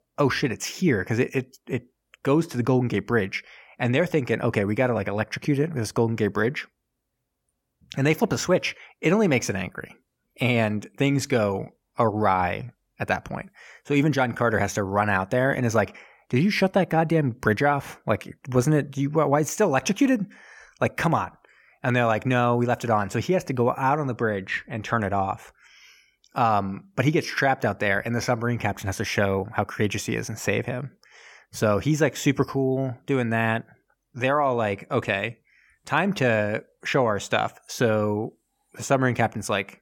oh shit, it's here. Cause it, it, it goes to the Golden Gate Bridge. And they're thinking, okay, we gotta like electrocute it with this Golden Gate Bridge. And they flip the switch. It only makes it angry. And things go awry at that point. So even John Carter has to run out there and is like, did you shut that goddamn bridge off? Like, wasn't it? Do you, why is it still electrocuted? Like, come on. And they're like, no, we left it on. So he has to go out on the bridge and turn it off. Um, but he gets trapped out there, and the submarine captain has to show how courageous he is and save him. So he's like, super cool doing that. They're all like, okay, time to show our stuff. So the submarine captain's like,